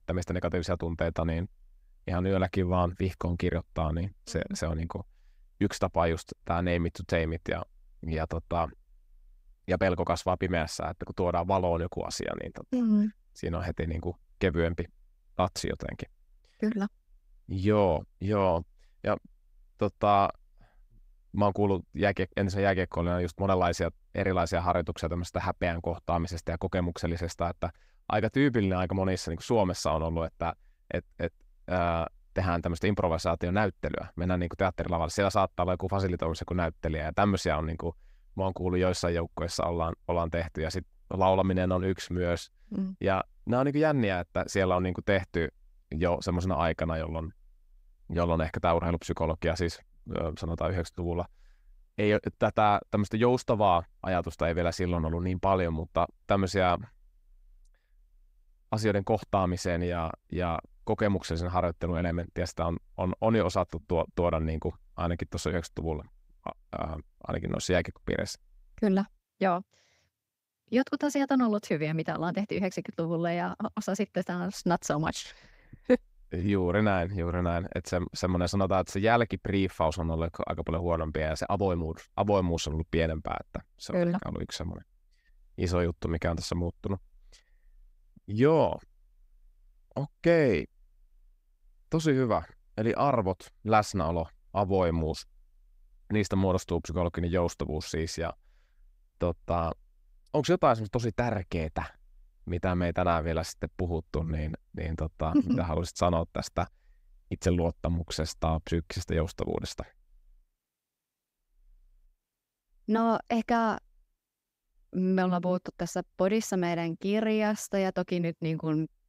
negatiivisia tunteita, niin ihan yölläkin vaan vihkoon kirjoittaa, niin se, mm-hmm. se on niin yksi tapa just tämä name it, to tame it ja, ja, tota, ja pelko kasvaa pimeässä, että kun tuodaan valoon joku asia, niin tota, mm-hmm. siinä on heti niin kuin kevyempi latsi jotenkin. Kyllä. Joo, joo. ja tota, Mä oon kuullut jää, ensimmäisen just monenlaisia erilaisia harjoituksia tämmöisestä häpeän kohtaamisesta ja kokemuksellisesta, että aika tyypillinen aika monissa niin Suomessa on ollut, että et, et, äh, tehdään tämmöistä improvisaationäyttelyä, mennään niin teatterilavalle, siellä saattaa olla joku fasilitoimis, joku näyttelijä, ja tämmöisiä on, niin kuin, mä oon kuullut, joissain joukkoissa ollaan, ollaan tehty, sitten laulaminen on yksi myös, mm. ja nämä on niin kuin jänniä, että siellä on niin kuin tehty jo semmoisena aikana, jolloin, jolloin ehkä tämä urheilupsykologia siis, sanotaan 90-luvulla, tämmöistä joustavaa ajatusta ei vielä silloin ollut niin paljon, mutta tämmöisiä asioiden kohtaamiseen ja, ja kokemuksellisen harjoittelun elementtiä sitä on, on, on jo osattu tuo, tuoda niin kuin ainakin tuossa 90-luvulle, äh, ainakin noissa jääkiekopiireissä. Kyllä, joo. Jotkut asiat on ollut hyviä, mitä ollaan tehty 90-luvulle, ja osa sitten on not so much. Juuri näin, juuri näin. Että se, semmoinen sanotaan, että se jälkipriiffaus on ollut aika paljon huonompi, ja se avoimuus, avoimuus on ollut pienempää, että se on Kyllä. ollut yksi iso juttu, mikä on tässä muuttunut. Joo, okei. Okay. Tosi hyvä. Eli arvot, läsnäolo, avoimuus, niistä muodostuu psykologinen joustavuus siis, ja tota, onko jotain tosi tärkeää? Mitä me ei tänään vielä sitten puhuttu, niin, niin tota, mitä haluaisit sanoa tästä itseluottamuksesta, psyykkisestä joustavuudesta? No ehkä me ollaan puhuttu tässä podissa meidän kirjasta ja toki nyt niin kuin